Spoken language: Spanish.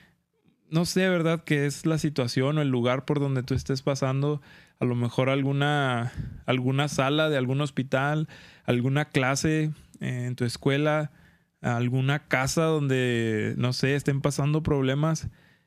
no sé verdad que es la situación o el lugar por donde tú estés pasando a lo mejor alguna Alguna sala de algún hospital, alguna clase en tu escuela, alguna casa donde no sé, estén pasando problemas.